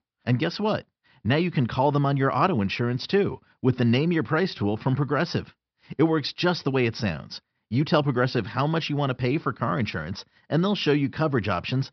and guess what now you can call them on your auto insurance too with the name your price tool from progressive it works just the way it sounds. You tell Progressive how much you want to pay for car insurance, and they'll show you coverage options